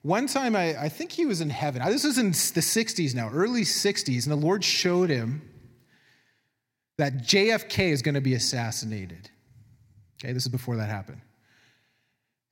One time, I, I think he was in heaven. I, this was in the '60s, now, early '60s, and the Lord showed him that JFK is going to be assassinated. Okay, this is before that happened.